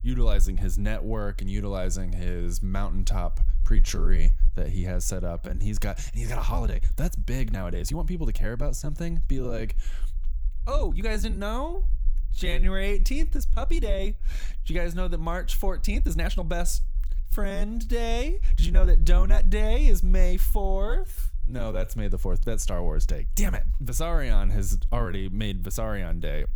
utilizing his network and utilizing his mountaintop preachery that he has set up. And he's got and he's got a holiday that's big nowadays. You want people to care about something? Be like, oh, you guys didn't know. January 18th is Puppy Day. Did you guys know that March 14th is National Best Friend Day? Did you know that Donut Day is May 4th? No, that's May the 4th. That's Star Wars Day. Damn it. Visarion has already made Visarion Day,